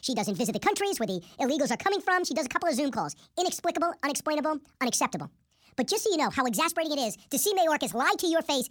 she doesn't visit the countries where the illegals are coming from. she does a couple of zoom calls. inexplicable, unexplainable, unacceptable. but just so you know how exasperating it is to see mayorkas lie to your face.